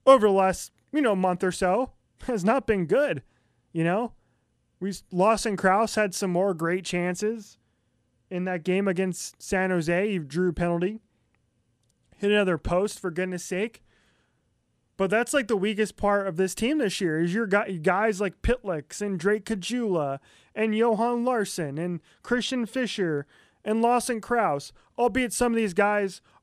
over the last, you know, month or so, has not been good, you know? we Lawson Krauss had some more great chances in that game against San Jose. He drew a penalty, hit another post, for goodness sake. But that's, like, the weakest part of this team this year, is you've guys like Pitlicks and Drake Kajula and Johan Larson and Christian Fisher and Lawson Kraus, albeit some of these guys